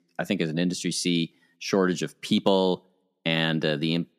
i think as an industry see shortage of people and uh, the